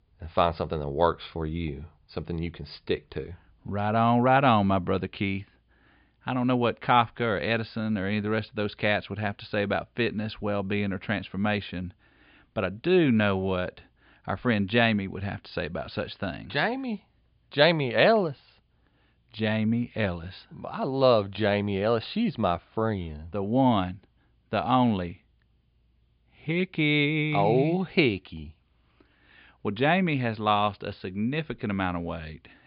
and find something that works for you. Something you can stick to. Right on, right on, my brother Keith. I don't know what Kafka or Edison or any of the rest of those cats would have to say about fitness, well-being, or transformation. But I do know what our friend Jamie would have to say about such things. Jamie. Jamie Ellis. Jamie Ellis. I love Jamie Ellis. She's my friend. The one, the only. Hickey. Oh Hickey. Well, Jamie has lost a significant amount of weight,